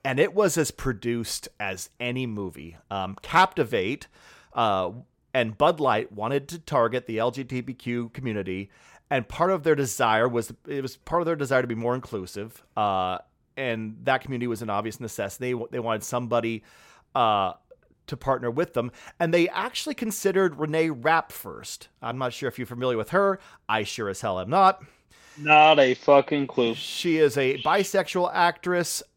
and it was as produced as any movie um, captivate uh, and Bud Light wanted to target the LGBTQ community. And part of their desire was, it was part of their desire to be more inclusive. Uh, and that community was an obvious necessity. They, they wanted somebody uh, to partner with them. And they actually considered Renee Rapp first. I'm not sure if you're familiar with her. I sure as hell am not. Not a fucking clue. She is a bisexual actress